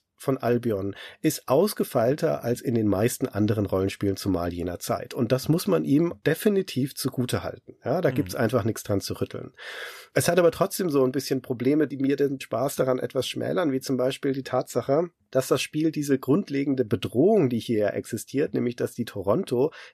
von Albion ist ausgefeilter als in den meisten anderen Rollenspielen, zumal jener Zeit. Und das muss man ihm definitiv zugute halten. Ja, da mhm. gibt es einfach nichts dran zu rütteln. Es hat aber trotzdem so ein bisschen Probleme, die mir den Spaß daran etwas schmälern, wie zum Beispiel die Tatsache, dass das Spiel diese grundlegende Bedrohung, die hier ja existiert, nämlich dass die Toronto